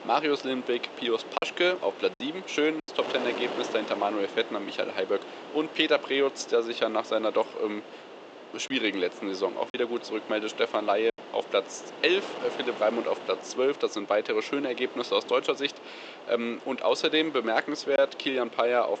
Marius Lindwig, Pius Paschke auf Platz 7. Schönes Top-10-Ergebnis, dahinter Manuel Fettner, Michael Heiberg und Peter Preutz, der sich ja nach seiner doch... Ähm, Schwierigen letzten Saison auch wieder gut zurückmeldet Stefan Laie auf Platz 11, Philipp Reimund auf Platz 12. Das sind weitere schöne Ergebnisse aus deutscher Sicht. Und außerdem bemerkenswert: Kilian Payer